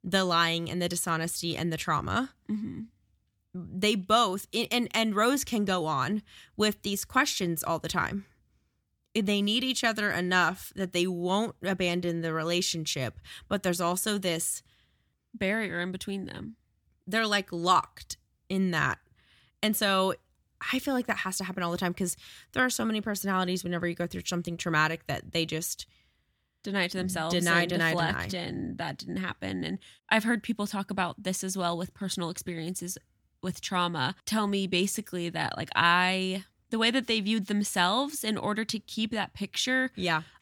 the lying and the dishonesty and the trauma. Uh-huh. They both, and, and Rose can go on with these questions all the time. They need each other enough that they won't abandon the relationship, but there's also this barrier in between them. They're like locked in that. And so, I feel like that has to happen all the time because there are so many personalities whenever you go through something traumatic that they just deny it to themselves, deny reflect and, deny, deny. and that didn't happen. And I've heard people talk about this as well with personal experiences with trauma. Tell me basically that like I the way that they viewed themselves in order to keep that picture. Yeah